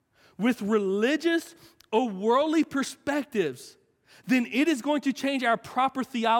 with religious or worldly perspectives, then it is going to change our proper